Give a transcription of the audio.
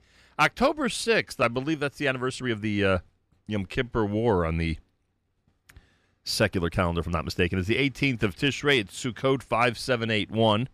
October 6th. I believe that's the anniversary of the uh, Yom Kippur War on the secular calendar, if I'm not mistaken. It's the 18th of Tishrei. It's Sukkot 5781.